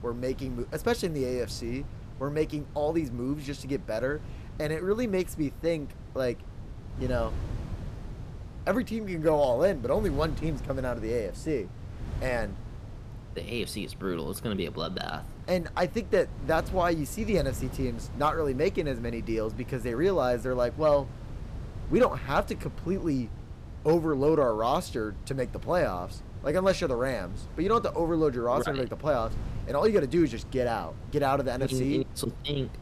were making, mo- especially in the AFC, were making all these moves just to get better. And it really makes me think, like, you know. Every team can go all in, but only one team's coming out of the AFC. And the AFC is brutal. It's going to be a bloodbath. And I think that that's why you see the NFC teams not really making as many deals because they realize they're like, well, we don't have to completely overload our roster to make the playoffs. Like, unless you're the Rams, but you don't have to overload your roster right. to make the playoffs. And all you got to do is just get out, get out of the NFC. So think,